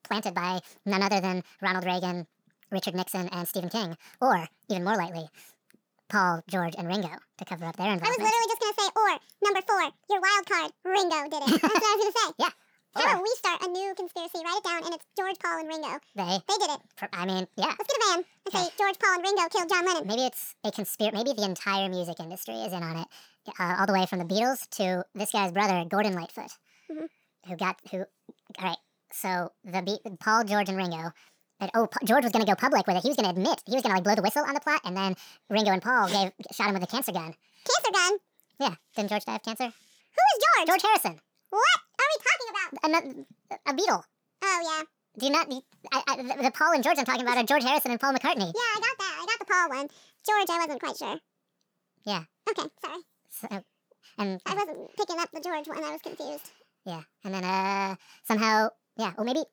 planted by none other than ronald reagan Richard Nixon and Stephen King, or, even more lightly, Paul, George, and Ringo to cover up their involvement. I was literally just going to say, or, number four, your wild card, Ringo did it. That's what I was going to say. Yeah. How or, about we start a new conspiracy, write it down, and it's George, Paul, and Ringo. They... They did it. For, I mean, yeah. Let's get a van and okay. say george paul and ringo killed john lennon maybe it's a conspiracy maybe the entire music industry is in on it uh, all the way from the beatles to this guy's brother gordon lightfoot mm-hmm. who got who all right so the beat paul george and ringo and, oh paul, george was gonna go public with it he was gonna admit he was gonna like blow the whistle on the plot and then Ringo and Paul gave shot him with the cancer gun. Cancer gun. Yeah, didn't George die of cancer? Who is George? George Harrison. What are we talking about? a, a, a beetle. Oh yeah. Do you not? Do you, I, I the, the Paul and George I'm talking about are George Harrison and Paul McCartney. Yeah, I got that. I got the Paul one. George, I wasn't quite sure. Yeah okay sorry so, uh, and uh, i wasn't picking up the george one i was confused yeah and then uh somehow yeah oh